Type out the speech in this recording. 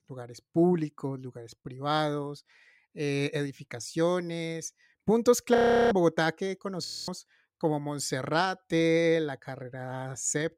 lugares públicos, lugares privados. Eh, edificaciones, puntos claves Bogotá que conocemos como Monserrate, la carrera